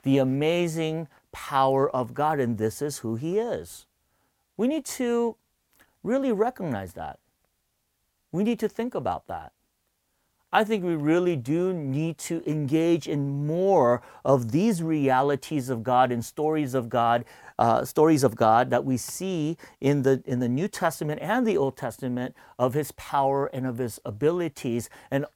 the amazing power of God, and this is who He is. We need to really recognize that we need to think about that i think we really do need to engage in more of these realities of god and stories of god uh, stories of god that we see in the, in the new testament and the old testament of his power and of his abilities and